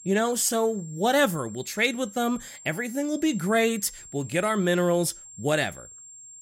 you know, so whatever, we'll trade with them, everything will be great, we'll get our minerals, whatever.